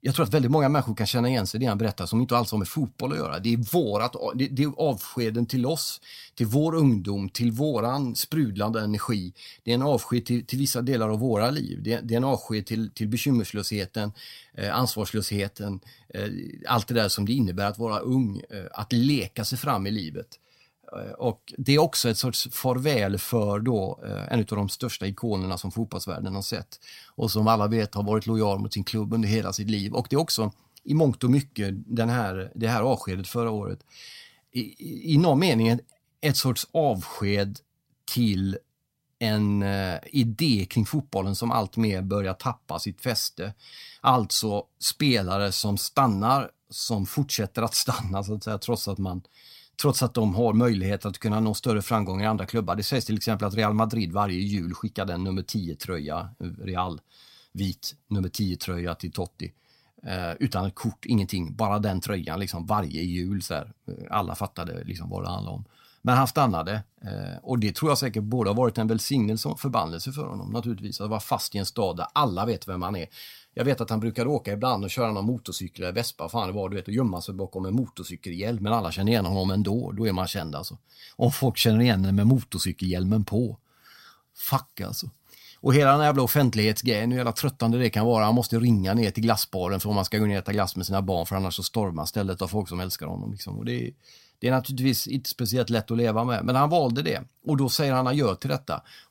jag tror att väldigt många människor kan känna igen sig i det han berättar, som inte alls har med fotboll att göra. Det är, vårat, det är avskeden till oss, till vår ungdom, till våran sprudlande energi. Det är en avsked till, till vissa delar av våra liv. Det är, det är en avsked till, till bekymmerslösheten, ansvarslösheten, allt det där som det innebär att vara ung, att leka sig fram i livet. Och det är också ett sorts farväl för då en av de största ikonerna som fotbollsvärlden har sett. Och som alla vet har varit lojal mot sin klubb under hela sitt liv och det är också i mångt och mycket den här, det här avskedet förra året. I, I någon mening ett sorts avsked till en eh, idé kring fotbollen som alltmer börjar tappa sitt fäste. Alltså spelare som stannar, som fortsätter att stanna så att säga trots att man trots att de har möjlighet att kunna nå större framgångar i andra klubbar. Det sägs till exempel att Real Madrid varje jul skickade en nummer 10 tröja, Real, vit nummer 10 tröja till Totti. Eh, utan ett kort, ingenting, bara den tröjan liksom varje jul så här. Alla fattade liksom vad det handlade om. Men han stannade eh, och det tror jag säkert både ha varit en välsignelse och för honom naturligtvis att vara fast i en stad där alla vet vem man är. Jag vet att han brukar åka ibland och köra någon Vespa, fan, det var du vet och gömma sig bakom en motorcykelhjälm men alla känner igen honom ändå. Då är man känd alltså. Om folk känner igen en med motorcykelhjälmen på. Fuck alltså. Och hela den här jävla offentlighetsgrejen, hur tröttande det kan vara. Han måste ringa ner till glassbaren för om han ska gå ner och äta glass med sina barn för annars så stormar stället av folk som älskar honom. Liksom. Och det är... Det är naturligtvis inte speciellt lätt att leva med men han valde det och då säger han att adjö till detta